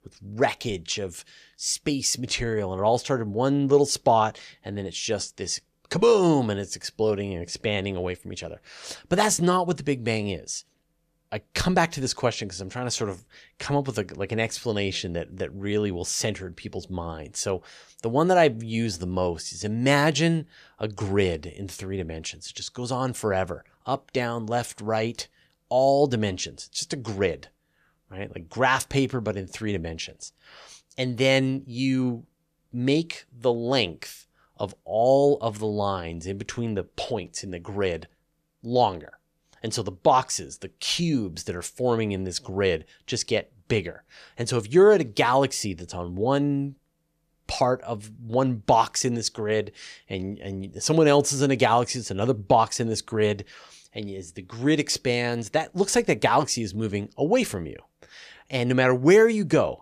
with wreckage of space material. And it all started in one little spot. And then it's just this kaboom and it's exploding and expanding away from each other. But that's not what the Big Bang is. I come back to this question because I'm trying to sort of come up with like an explanation that that really will center in people's minds. So the one that I've used the most is imagine a grid in three dimensions. It just goes on forever, up, down, left, right, all dimensions. It's just a grid, right? Like graph paper, but in three dimensions. And then you make the length of all of the lines in between the points in the grid longer and so the boxes the cubes that are forming in this grid just get bigger and so if you're at a galaxy that's on one part of one box in this grid and, and someone else is in a galaxy it's another box in this grid and as the grid expands that looks like that galaxy is moving away from you and no matter where you go